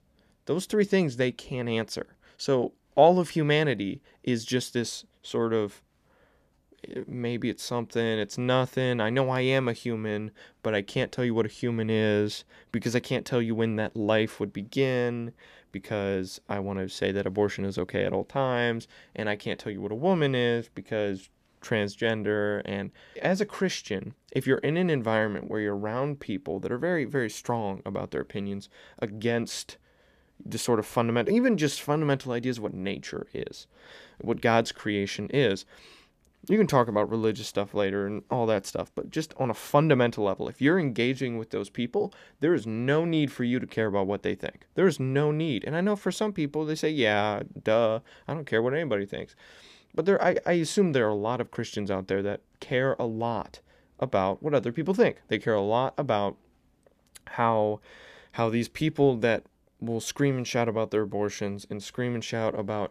Those three things they can't answer. So, all of humanity is just this sort of maybe it's something, it's nothing. I know I am a human, but I can't tell you what a human is because I can't tell you when that life would begin because I want to say that abortion is okay at all times, and I can't tell you what a woman is because transgender. And as a Christian, if you're in an environment where you're around people that are very, very strong about their opinions against, the sort of fundamental even just fundamental ideas of what nature is what god's creation is you can talk about religious stuff later and all that stuff but just on a fundamental level if you're engaging with those people there is no need for you to care about what they think there is no need and i know for some people they say yeah duh i don't care what anybody thinks but there i, I assume there are a lot of christians out there that care a lot about what other people think they care a lot about how how these people that will scream and shout about their abortions and scream and shout about